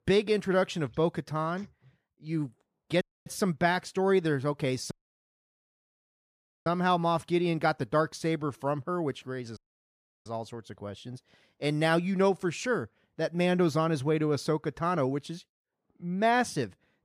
big introduction of Bo-Katan. You... Get some backstory. There's okay, somehow Moff Gideon got the dark saber from her, which raises all sorts of questions. And now you know for sure that Mando's on his way to Ahsoka Tano, which is massive